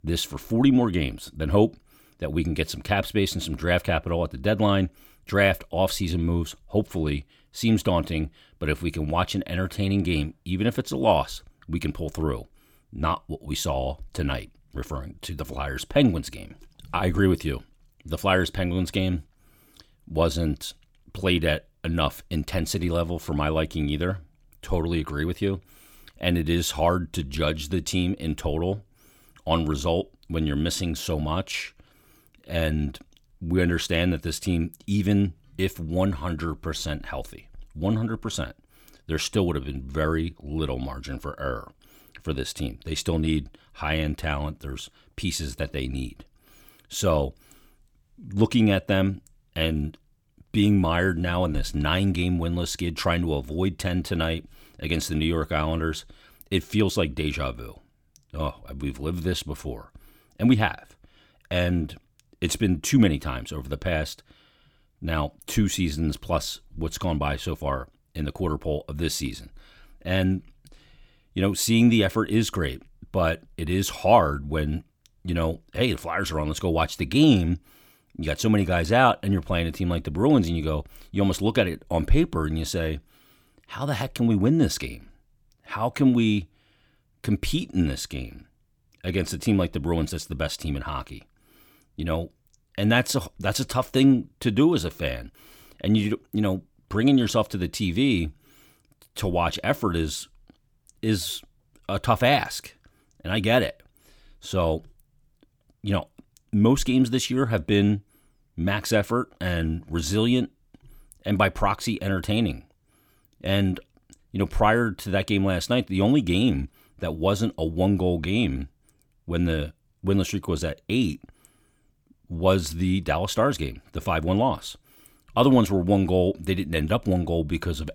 this for 40 more games, then hope that we can get some cap space and some draft capital at the deadline. Draft offseason moves, hopefully, seems daunting. But if we can watch an entertaining game, even if it's a loss, we can pull through. Not what we saw tonight, referring to the Flyers Penguins game. I agree with you. The Flyers Penguins game wasn't played at enough intensity level for my liking either. Totally agree with you. And it is hard to judge the team in total on result when you're missing so much. And we understand that this team, even if 100% healthy, 100%, there still would have been very little margin for error for this team. They still need high end talent, there's pieces that they need. So looking at them and being mired now in this nine game winless skid trying to avoid 10 tonight against the New York Islanders it feels like deja vu oh we've lived this before and we have and it's been too many times over the past now two seasons plus what's gone by so far in the quarter poll of this season and you know seeing the effort is great but it is hard when you know hey the flyers are on let's go watch the game you got so many guys out, and you're playing a team like the Bruins, and you go, you almost look at it on paper, and you say, "How the heck can we win this game? How can we compete in this game against a team like the Bruins? That's the best team in hockey, you know." And that's a that's a tough thing to do as a fan, and you you know, bringing yourself to the TV to watch effort is is a tough ask, and I get it. So, you know. Most games this year have been max effort and resilient and by proxy entertaining. And, you know, prior to that game last night, the only game that wasn't a one goal game when the winless streak was at eight was the Dallas Stars game, the 5 1 loss. Other ones were one goal. They didn't end up one goal because of